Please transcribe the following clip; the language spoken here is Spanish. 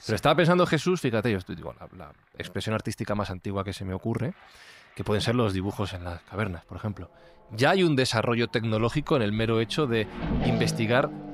Pero estaba pensando Jesús, fíjate, yo estoy digo la, la expresión artística más antigua que se me ocurre, que pueden ser los dibujos en las cavernas, por ejemplo. Ya hay un desarrollo tecnológico en el mero hecho de investigar